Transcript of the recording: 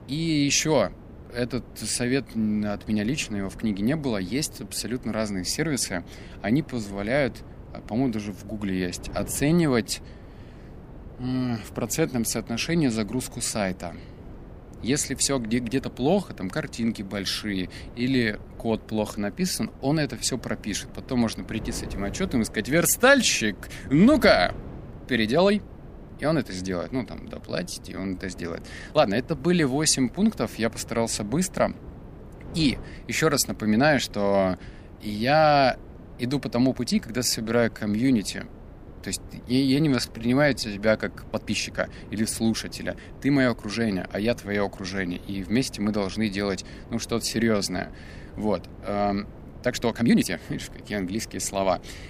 И еще этот совет от меня лично, его в книге не было, есть абсолютно разные сервисы. Они позволяют, по-моему, даже в Гугле есть, оценивать в процентном соотношении загрузку сайта. Если все где- где-то плохо, там картинки большие или код плохо написан, он это все пропишет. Потом можно прийти с этим отчетом и сказать: верстальщик, ну-ка, переделай и он это сделает. Ну, там, доплатите, и он это сделает. Ладно, это были 8 пунктов, я постарался быстро. И еще раз напоминаю, что я иду по тому пути, когда собираю комьюнити. То есть я не воспринимаю тебя как подписчика или слушателя. Ты мое окружение, а я твое окружение. И вместе мы должны делать ну, что-то серьезное. Вот. Так что комьюнити, видишь, какие английские слова.